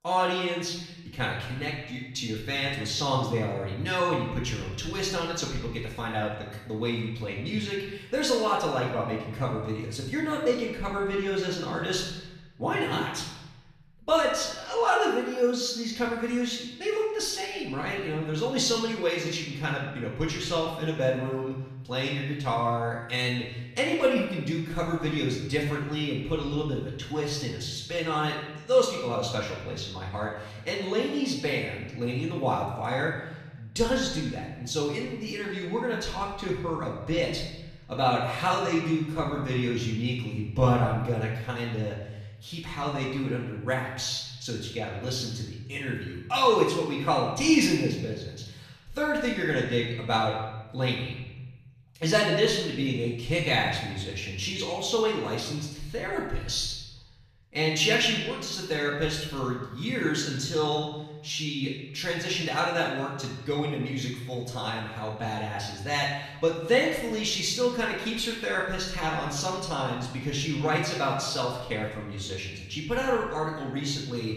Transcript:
audience you kind of connect you, to your fans with songs they already know and you put your own twist on it so people get to find out the, the way you play music there's a lot to like about making cover videos if you're not making cover videos as an artist, why not? But a lot of the videos, these cover videos, they look the same, right? You know, there's only so many ways that you can kind of, you know, put yourself in a bedroom playing your guitar. And anybody who can do cover videos differently and put a little bit of a twist and a spin on it, those people have a special place in my heart. And Lainey's band, Lainey and the Wildfire, does do that. And so in the interview, we're going to talk to her a bit about how they do cover videos uniquely, but I'm going to kind of. Keep how they do it under wraps so that you got to listen to the interview. Oh, it's what we call a tease in this business. Third thing you're going to dig about Lainey is that in addition to being a kick ass musician, she's also a licensed therapist. And she actually worked as a therapist for years until she. Transitioned out of that work to go into music full time. How badass is that? But thankfully, she still kind of keeps her therapist hat on sometimes because she writes about self care for musicians. And she put out an article recently